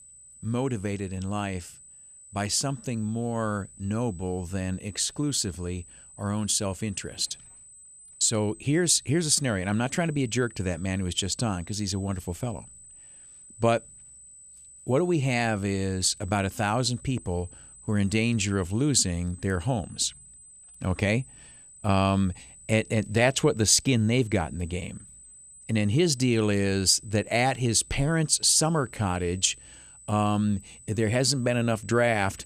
motivated in life by something more noble than exclusively our own self interest. So here's here's a scenario, and I'm not trying to be a jerk to that man who was just on, because he's a wonderful fellow. But what do we have is about a thousand people who are in danger of losing their homes okay um, and, and that's what the skin they've got in the game and then his deal is that at his parents summer cottage um, there hasn't been enough draft